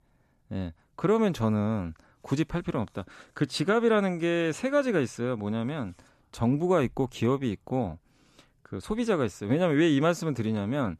네. 그러면 저는 굳이 팔 필요는 없다. 그 지갑이라는 게세 가지가 있어요. 뭐냐면 정부가 있고 기업이 있고, 그 소비자가 있어요. 왜냐면 왜이 말씀을 드리냐면